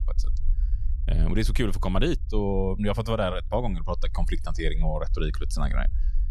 på ett sätt Och Det är så kul att få komma dit. Och Jag har fått vara där ett par gånger och prata konflikthantering och retorik och lite såna grejer.